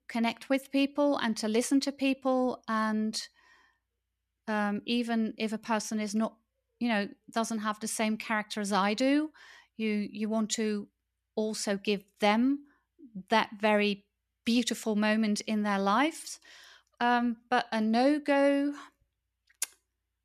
connect with people and to listen to people and um, even if a person is not you know doesn't have the same character as I do you you want to also give them that very beautiful moment in their lives. Um, but a no go